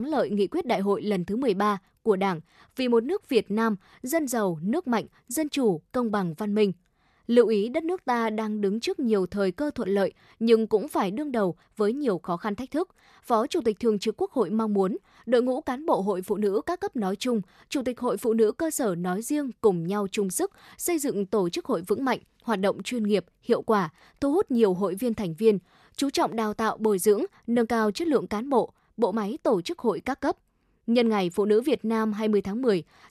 lợi nghị quyết đại hội lần thứ 13 của Đảng vì một nước Việt Nam dân giàu, nước mạnh, dân chủ, công bằng, văn minh lưu ý đất nước ta đang đứng trước nhiều thời cơ thuận lợi nhưng cũng phải đương đầu với nhiều khó khăn thách thức phó chủ tịch thường trực quốc hội mong muốn đội ngũ cán bộ hội phụ nữ các cấp nói chung chủ tịch hội phụ nữ cơ sở nói riêng cùng nhau chung sức xây dựng tổ chức hội vững mạnh hoạt động chuyên nghiệp hiệu quả thu hút nhiều hội viên thành viên chú trọng đào tạo bồi dưỡng nâng cao chất lượng cán bộ bộ máy tổ chức hội các cấp Nhân ngày Phụ nữ Việt Nam 20 tháng 10,